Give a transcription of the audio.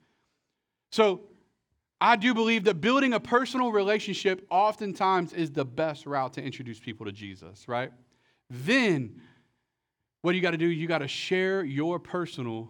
So, I do believe that building a personal relationship oftentimes is the best route to introduce people to Jesus. Right? Then, what you got to do? You got to you share your personal